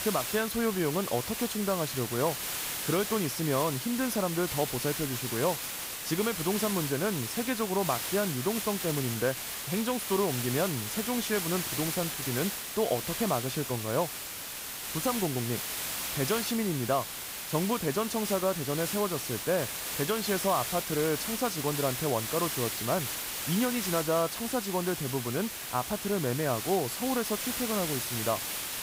그 막대한 소요비용은 어떻게 충당하시려고요? 그럴 돈 있으면 힘든 사람들 더 보살펴 주시고요. 지금의 부동산 문제는 세계적으로 막대한 유동성 때문인데 행정수도를 옮기면 세종시에 부는 부동산 투기는 또 어떻게 막으실 건가요? 9300님, 대전시민입니다. 정부 대전청사가 대전에 세워졌을 때 대전시에서 아파트를 청사 직원들한테 원가로 주었지만 2년이 지나자 청사 직원들 대부분은 아파트를 매매하고 서울에서 출퇴근하고 있습니다.